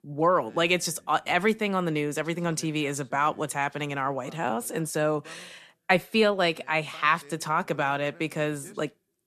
World. Like it's just uh, everything on the news, everything on TV is about what's happening in our White House. And so I feel like I have to talk about it because, like,